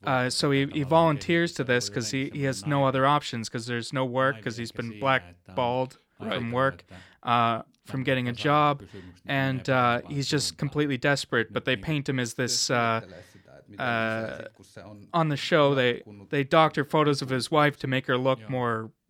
so he, he volunteers to this because he, he has no other options because there's no work because he's been blackballed right. from work, uh, from getting a job. And uh, he's just completely desperate, but they paint him as this uh, uh, on the show. They, they doctor photos of his wife to make her look more